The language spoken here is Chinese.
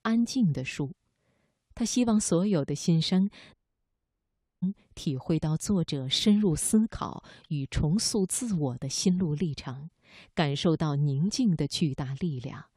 安静的书。他希望所有的新生中体会到作者深入思考与重塑自我的心路历程，感受到宁静的巨大力量